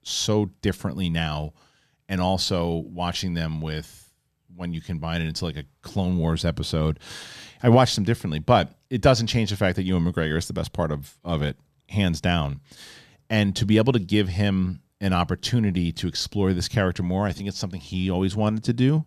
so differently now, and also watching them with when you combine it into like a Clone Wars episode. I watched them differently, but it doesn't change the fact that you and McGregor is the best part of of it, hands down. And to be able to give him an opportunity to explore this character more, I think it's something he always wanted to do.